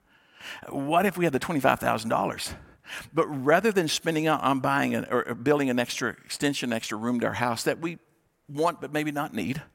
What if we had the $25,000? But rather than spending on buying an, or building an extra extension, extra room to our house that we want but maybe not need,